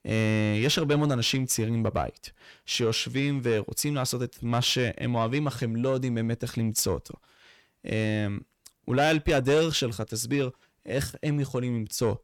יש הרבה מאוד אנשים צעירים בבית, שיושבים ורוצים לעשות את מה שהם אוהבים, אך הם לא יודעים באמת איך למצוא אותו. אולי על פי הדרך שלך תסביר איך הם יכולים